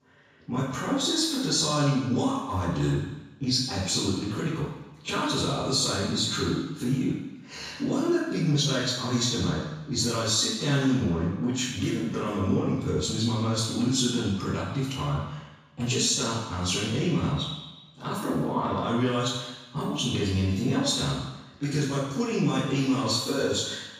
my process for deciding what I do is absolutely critical. Chances are the same is true for you. One of the big mistakes I used to make is that I'd sit down in the morning, which, given that I'm a morning person, is my most lucid and productive time, and just start answering emails. After a while, I realized I wasn't getting anything else done. Because by putting my emails first,